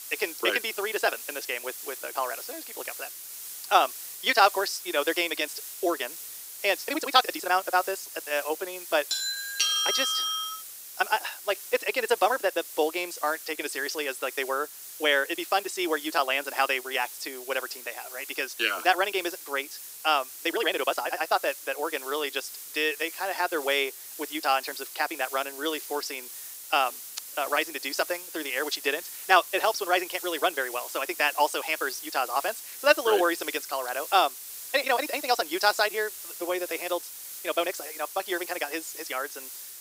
it can right. it can be three to seven in this game with with uh, Colorado. so just keep a lookout for that. um Utah, of course, you know, their game against Oregon. and I mean we t- we talked a decent amount about this at the opening, but I just. I'm like, it's again, it's a bummer that the bowl games aren't taken as seriously as like they were. Where it'd be fun to see where Utah lands and how they react to whatever team they have, right? Because, yeah. that running game isn't great. Um, they really ran into a bus side. I, I thought that, that Oregon really just did, they kind of had their way with Utah in terms of capping that run and really forcing, um, uh, rising to do something through the air which he didn't now it helps when rising can't really run very well so i think that also hampers utah's offense so that's a little right. worrisome against colorado um and you know anything anything else on utah's side here th- the way that they handled you know bonix you know bucky irving kind of got his his yards and